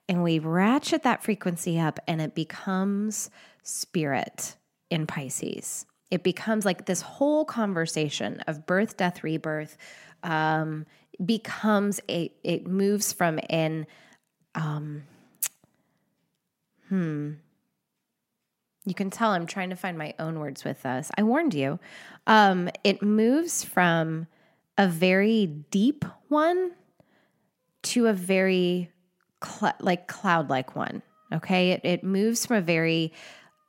and we ratchet that frequency up and it becomes spirit in pisces it becomes like this whole conversation of birth death rebirth um becomes a it moves from in um hmm you can tell I'm trying to find my own words with this. I warned you. Um, It moves from a very deep one to a very cl- like cloud-like one. Okay, it, it moves from a very